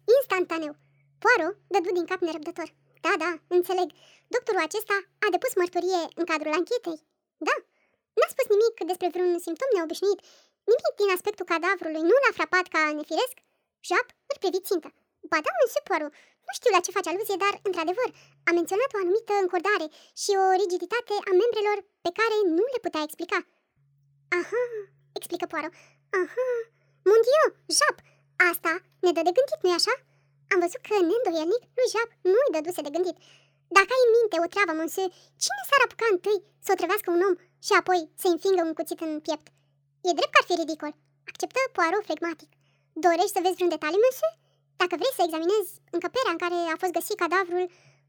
instantaneu. Poaro, dădu din cap nerăbdător. Da, da, înțeleg. Doctorul acesta a depus mărturie în cadrul anchetei. Da. N-a spus nimic despre vreun simptom neobișnuit, nimic din aspectul cadavrului nu l-a frapat ca nefiresc. Jap îl privi țintă. Ba da, nu știu la ce face aluzie, dar, într-adevăr, a menționat o anumită încordare și o rigiditate a membrelor pe care nu le putea explica. Aha, explică Poirot, aha, Mon Dieu, Jap, asta ne dă de gândit, nu-i așa? Am văzut că, neîndoielnic, lui Jap nu-i dăduse de gândit. Dacă ai în minte o treabă, monsieur, cine s-ar apuca întâi să o un om și apoi să-i înfingă un cuțit în piept? E drept că ar fi ridicol, acceptă poaro flegmatic. Dorești să vezi vreun detaliu, monsieur? Dacă vrei să examinezi încăperea în care a fost găsit cadavrul